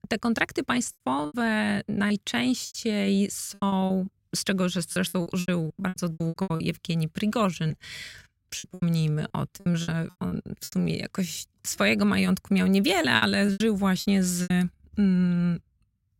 Te kontrakty państwowe najczęściej są, z czego że zresztą żył bardzo długo Jewkieni Prigorzyn. Przypomnijmy o tym, że on w sumie jakoś swojego majątku miał niewiele, ale żył właśnie z. Mm,